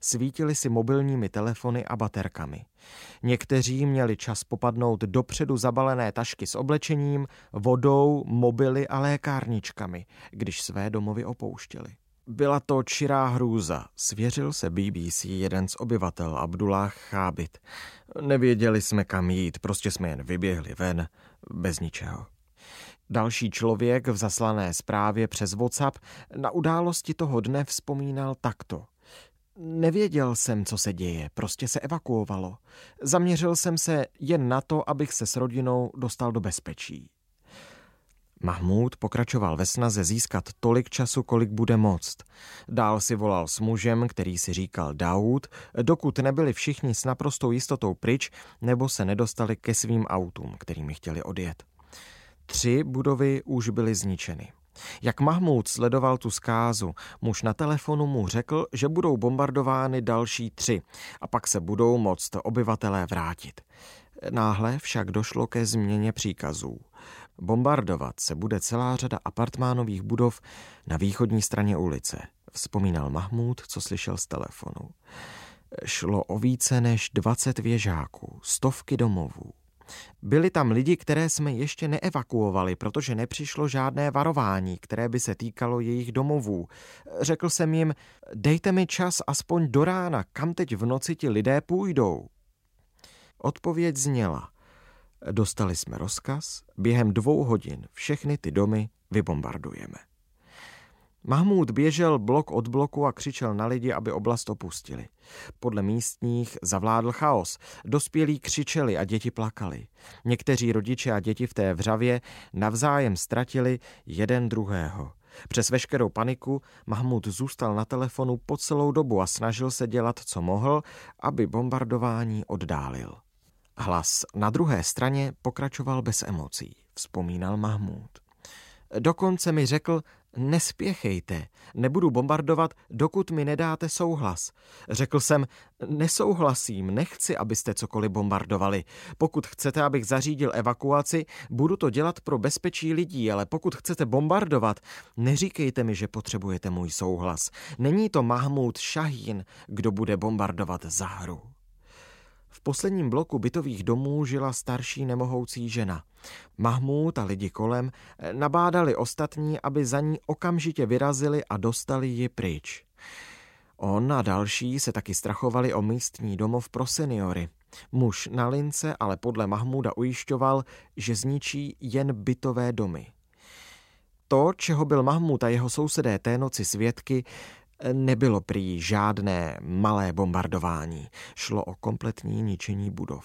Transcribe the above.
svítili si mobilními telefony a baterkami. Někteří měli čas popadnout dopředu zabalené tašky s oblečením, vodou, mobily a lékárničkami, když své domovy opouštěli. Byla to čirá hrůza, svěřil se BBC jeden z obyvatel Abdullah Chábit. Nevěděli jsme kam jít, prostě jsme jen vyběhli ven, bez ničeho. Další člověk v zaslané zprávě přes WhatsApp na události toho dne vzpomínal takto. Nevěděl jsem, co se děje, prostě se evakuovalo. Zaměřil jsem se jen na to, abych se s rodinou dostal do bezpečí. Mahmud pokračoval ve snaze získat tolik času, kolik bude moct. Dál si volal s mužem, který si říkal Daud, dokud nebyli všichni s naprostou jistotou pryč nebo se nedostali ke svým autům, kterými chtěli odjet. Tři budovy už byly zničeny. Jak Mahmoud sledoval tu zkázu, muž na telefonu mu řekl, že budou bombardovány další tři a pak se budou moct obyvatelé vrátit. Náhle však došlo ke změně příkazů. Bombardovat se bude celá řada apartmánových budov na východní straně ulice, vzpomínal Mahmud, co slyšel z telefonu. Šlo o více než 20 věžáků, stovky domovů. Byli tam lidi, které jsme ještě neevakuovali, protože nepřišlo žádné varování, které by se týkalo jejich domovů. Řekl jsem jim, dejte mi čas aspoň do rána, kam teď v noci ti lidé půjdou. Odpověď zněla. Dostali jsme rozkaz, během dvou hodin všechny ty domy vybombardujeme. Mahmud běžel blok od bloku a křičel na lidi, aby oblast opustili. Podle místních zavládl chaos, dospělí křičeli a děti plakali. Někteří rodiče a děti v té vřavě navzájem ztratili jeden druhého. Přes veškerou paniku Mahmud zůstal na telefonu po celou dobu a snažil se dělat, co mohl, aby bombardování oddálil. Hlas na druhé straně pokračoval bez emocí, vzpomínal Mahmud. Dokonce mi řekl, nespěchejte, nebudu bombardovat, dokud mi nedáte souhlas. Řekl jsem, nesouhlasím, nechci, abyste cokoliv bombardovali. Pokud chcete, abych zařídil evakuaci, budu to dělat pro bezpečí lidí, ale pokud chcete bombardovat, neříkejte mi, že potřebujete můj souhlas. Není to Mahmud Šahín, kdo bude bombardovat zahru posledním bloku bytových domů žila starší nemohoucí žena. Mahmud a lidi kolem nabádali ostatní, aby za ní okamžitě vyrazili a dostali ji pryč. On a další se taky strachovali o místní domov pro seniory. Muž na lince ale podle Mahmuda ujišťoval, že zničí jen bytové domy. To, čeho byl Mahmud a jeho sousedé té noci svědky, Nebylo prý žádné malé bombardování. Šlo o kompletní ničení